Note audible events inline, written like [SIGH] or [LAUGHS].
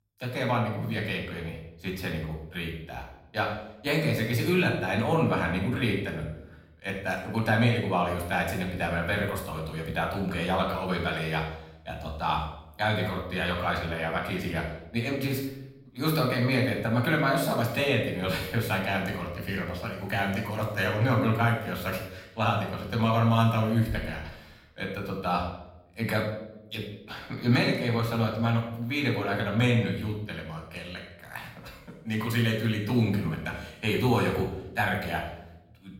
tekee vaan niinku hyviä keikkoja, niin sitten se niinku riittää. Ja Jenkeissäkin se yllättäen on vähän niinku riittänyt. Että kun tämä mielikuva oli just tämä, että sinne pitää mennä verkostoitua ja pitää tunkea jalka oven väliin ja, ja tota, käyntikorttia jokaiselle ja väkisiä, Ja, niin en siis just oikein mieti, että mä kyllä mä jossain vaiheessa teetin jossain jossain käyntikorttifirmassa niin kuin käyntikortteja, mutta ne on kyllä kaikki jossakin laatikossa. Että mä varmaan antanut yhtäkään. Että tota, enkä, ja, ja melkein voi sanoa, että mä en ole viiden vuoden aikana mennyt juttelemaan kellekään. [LAUGHS] niin kuin silleen tunkinut, että ei tuo on joku tärkeä